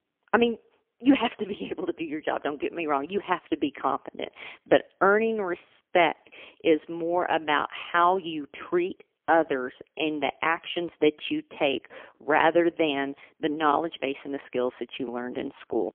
i mean you have to be able to do your job, don't get me wrong. You have to be competent. But earning respect is more about how you treat others and the actions that you take rather than the knowledge base and the skills that you learned in school.